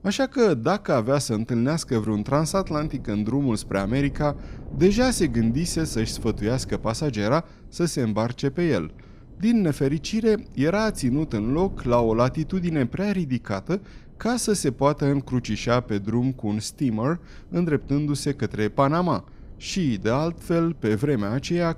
Așa că dacă avea să întâlnească vreun transatlantic în drumul spre America, deja se gândise să-și sfătuiască pasagera să se îmbarce pe el. Din nefericire, era ținut în loc la o latitudine prea ridicată ca să se poată încrucișa pe drum cu un steamer îndreptându-se către Panama, și, de altfel, pe vremea aceea,